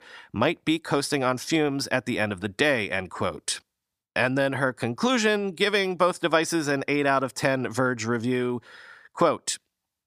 might be coasting on fumes at the end of the day end quote. And then her conclusion, giving both devices an 8 out of 10 verge review quote: